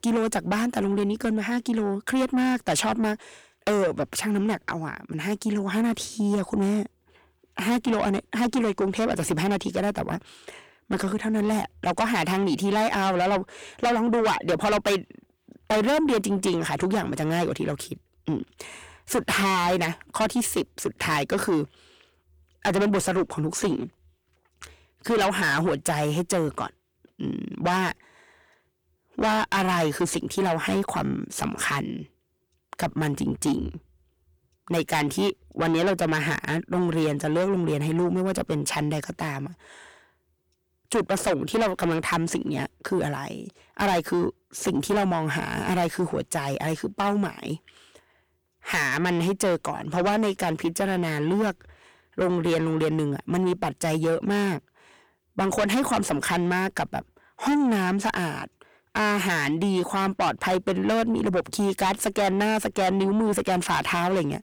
กิโลจากบ้านแต่โรงเรียนนี้เกินมาห้ากิโลเครียดมากแต่ชอบมากเออแบบช่างน้ําหนักเอาอ่ะมันห้ากิโลห้านาทีคุณแม่ห้ากิโลอันนี้ห้ากิโลกรุงเทพอาจจะสิบห้านาทีก็ได้แต่ว่ามันก็คือเท่านั้นแหละเราก็หาทางหนีที่ไล่เอาแล้วเราเรา,เราลองดูอะเดี๋ยวพอเราไปไปเริ่มเรียนจริงๆค่ะทุกอย่างมันจะง่ายกว่าที่เราคิดอืสุดท้ายนะข้อที่สิบสุดท้ายก็คืออาจจะเป็นบทสรุปของทุกสิ่งคือเราหาหัวใจให้เจอก่อนอืว่าว่าอะไรคือสิ่งที่เราให้ความสําคัญกับมันจริงๆในการที่วันนี้เราจะมาหาโรงเรียนจะเลือกโรงเรียนให้ลูกไม่ว่าจะเป็นชั้นใดก็ตามจุดประสงค์ที่เรากําลังทําสิ่งเนี้คืออะไรอะไรคือสิ่งที่เรามองหาอะไรคือหัวใจอะไรคือเป้าหมายหามันให้เจอก่อนเพราะว่าในการพิจารณาเลือกโรงเรียนโรงเรียนหนึ่งอ่ะมันมีปัจจัยเยอะมากบางคนให้ความสําคัญมากกับแบบห้องน้ําสะอาดอาหารดีความปลอดภัยเป็นเลิศมีระบบคีย์การ์ดสแกนหน้าสแกนนิ้วมือสแกนฝ่าเท้าอะไรเงี้ย